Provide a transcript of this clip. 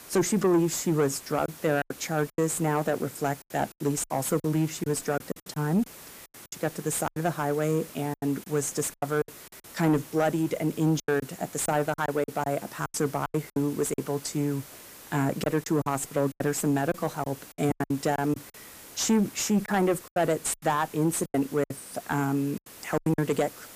So she believes she was drugged. There are charges now that reflect that police also believe she was drugged at the time. She got to the side of the highway and was discovered, kind of, bloodied and injured at the side of the highway by a passerby who was able to. Uh, get her to a hospital. Get her some medical help, and yeah. um, she she kind of credits that incident with um, helping her to get c-